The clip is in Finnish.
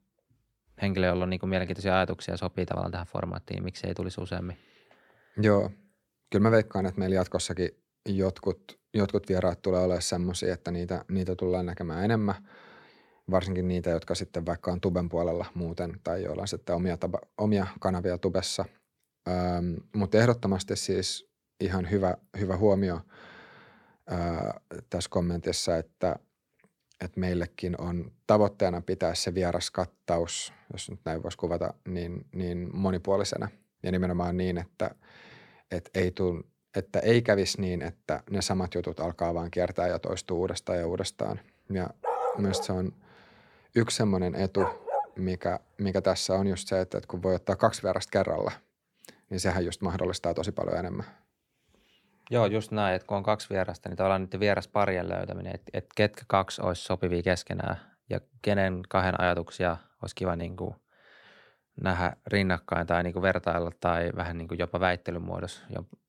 henkilö, jolla on mielenkiintoisia ajatuksia, sopii tavallaan tähän formaattiin, niin miksi ei tulisi useammin? Joo, kyllä mä veikkaan, että meillä jatkossakin jotkut, jotkut vieraat tulee olemaan semmoisia, että niitä, niitä tullaan näkemään enemmän, varsinkin niitä, jotka sitten vaikka on tuben puolella muuten tai joilla on sitten omia, taba- omia kanavia tubessa, ähm, mutta ehdottomasti siis Ihan hyvä, hyvä huomio ää, tässä kommentissa, että, että meillekin on tavoitteena pitää se vieras kattaus, jos nyt näin voisi kuvata, niin, niin monipuolisena. Ja nimenomaan niin, että, että ei, ei kävisi niin, että ne samat jutut alkaa vaan kiertää ja toistuu uudestaan ja uudestaan. Ja myös se on yksi sellainen etu, mikä, mikä tässä on just se, että kun voi ottaa kaksi vierasta kerralla, niin sehän just mahdollistaa tosi paljon enemmän. Joo, just näin, että kun on kaksi vierasta, niin ollaan nyt vierasparien löytäminen, että et ketkä kaksi olisi sopivia keskenään ja kenen kahden ajatuksia olisi kiva niin kuin, nähdä rinnakkain tai niin kuin, vertailla tai vähän niin kuin, jopa jop, niin muodossa.